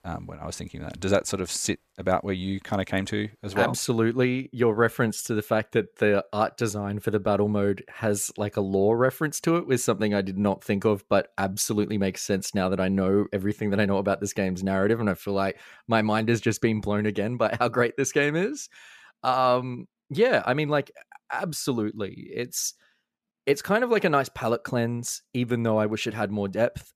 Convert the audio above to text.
um, when I was thinking of that. Does that sort of sit? About where you kind of came to as well. Absolutely. Your reference to the fact that the art design for the battle mode has like a lore reference to it was something I did not think of, but absolutely makes sense now that I know everything that I know about this game's narrative. And I feel like my mind has just been blown again by how great this game is. Um, yeah, I mean like absolutely it's it's kind of like a nice palette cleanse, even though I wish it had more depth